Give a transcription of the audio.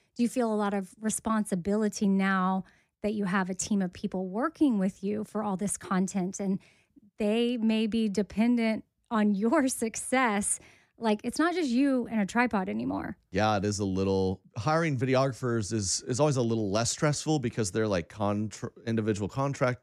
do you feel a lot of responsibility now? That you have a team of people working with you for all this content and they may be dependent on your success. Like it's not just you and a tripod anymore. Yeah, it is a little. Hiring videographers is is always a little less stressful because they're like contra- individual